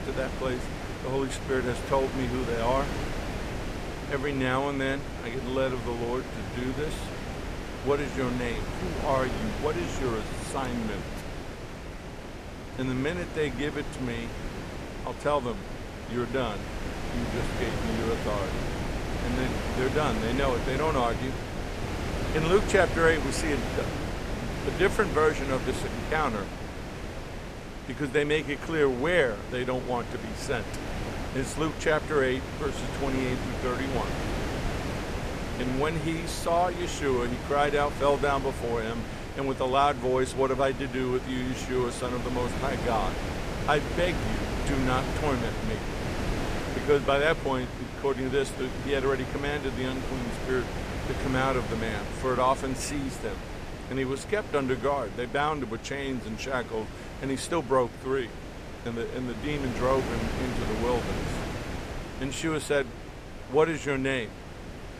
to that place, the holy spirit has told me who they are. every now and then i get led of the lord to do this. what is your name? who are you? what is your assignment? and the minute they give it to me, i'll tell them, you're done. you just gave me your authority. and they, they're done. they know it. they don't argue. in luke chapter 8, we see a, a different version of this encounter. Because they make it clear where they don't want to be sent. It's Luke chapter 8, verses 28 through 31. And when he saw Yeshua, he cried out, fell down before him, and with a loud voice, What have I to do with you, Yeshua, son of the Most High God? I beg you, do not torment me. Because by that point, according to this, he had already commanded the unclean spirit to come out of the man, for it often seized him. And he was kept under guard. They bound him with chains and shackles, and he still broke three. And the and the demon drove him into the wilderness. And Shua said, What is your name?